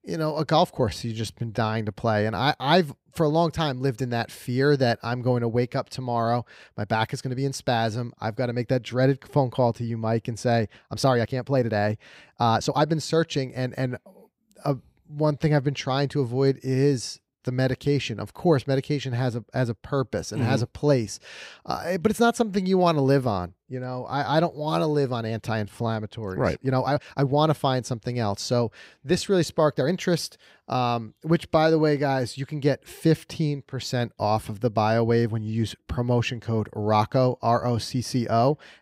you know a golf course you've just been dying to play and i i've for a long time lived in that fear that i'm going to wake up tomorrow my back is going to be in spasm i've got to make that dreaded phone call to you mike and say i'm sorry i can't play today uh, so i've been searching and and a, one thing i've been trying to avoid is the medication, of course, medication has a has a purpose and mm-hmm. has a place, uh, but it's not something you want to live on. You know, I, I don't want to live on anti inflammatories. Right. You know, I I want to find something else. So this really sparked our interest. Um, which, by the way, guys, you can get fifteen percent off of the BioWave when you use promotion code Rocco R O C C O